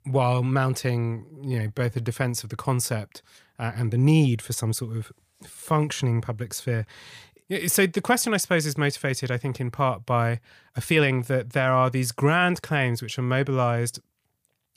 while mounting, you know, both a defense of the concept uh, and the need for some sort of functioning public sphere. So the question, I suppose, is motivated, I think, in part by. A feeling that there are these grand claims which are mobilized